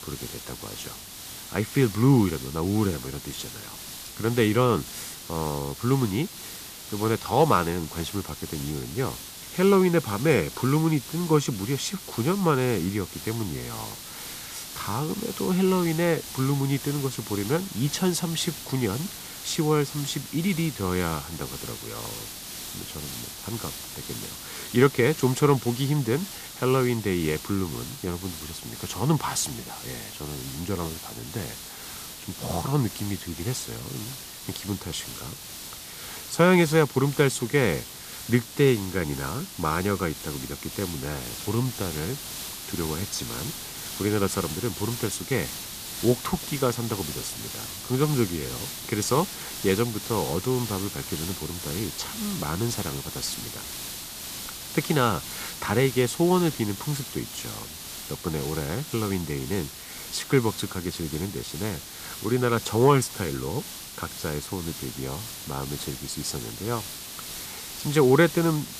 부르게 됐다고 하죠. I feel blue 이러면 나 우울해 뭐 이런 뜻이잖아요. 그런데 이런 어 블루문이 이번에 더 많은 관심을 받게 된 이유는요. 헬로윈의 밤에 블루문이 뜬 것이 무려 19년 만에 일이었기 때문이에요. 다음에도 헬로윈에 블루문이 뜨는 것을 보려면 2039년 10월 31일이 되어야 한다고 하더라고요. 저는 뭐, 환갑 됐겠네요. 이렇게 좀처럼 보기 힘든 헬로윈 데이의 블루문. 여러분도 보셨습니까? 저는 봤습니다. 예. 저는 운전하면서 봤는데, 좀 펄한 느낌이 들긴 했어요. 그냥 기분 탓인가? 서양에서야 보름달 속에 늑대 인간이나 마녀가 있다고 믿었기 때문에 보름달을 두려워했지만 우리나라 사람들은 보름달 속에 옥토끼가 산다고 믿었습니다. 긍정적이에요. 그래서 예전부터 어두운 밤을 밝혀주는 보름달이 참 많은 사랑을 받았습니다. 특히나 달에게 소원을 비는 풍습도 있죠. 덕분에 올해 할로윈데이는 시끌벅적하게 즐기는 대신에 우리나라 정월 스타일로. 각자의 소원을 빌며 마음을 즐길 수 있었는데요. 심지어 올해 뜨는